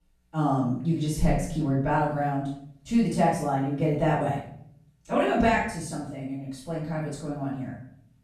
um, you could just text keyword Battleground to the text line, you can get it that way. I want to go back to something and explain kind of what's going on here